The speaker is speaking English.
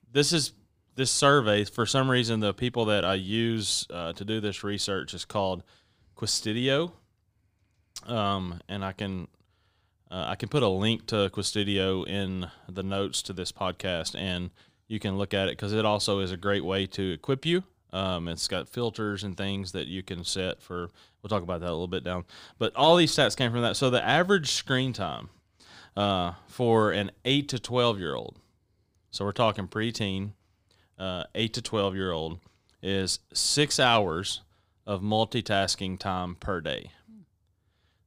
this is this survey. For some reason, the people that I use uh, to do this research is called Quistidio. um, and I can, uh, I can put a link to Questidio in the notes to this podcast and. You can look at it because it also is a great way to equip you. Um, it's got filters and things that you can set for. We'll talk about that a little bit down. But all these stats came from that. So the average screen time uh, for an 8 to 12 year old, so we're talking preteen, uh, 8 to 12 year old, is six hours of multitasking time per day.